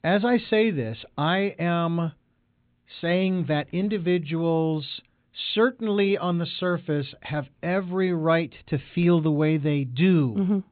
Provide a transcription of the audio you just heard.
as I say this, I am. Saying that individuals certainly on the surface have every right to feel the way they do.